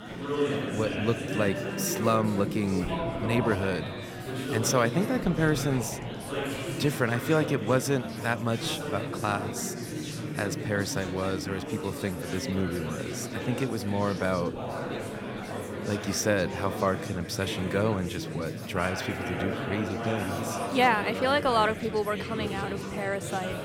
what looked like slum looking neighborhood and so i think that comparison's different i feel like it wasn't that much about class as parasite was or as people think that this movie was i think it was more about like you said, how far can obsession go and just what drives people to do crazy things? Yeah, I feel like a lot of people were coming out of Parasite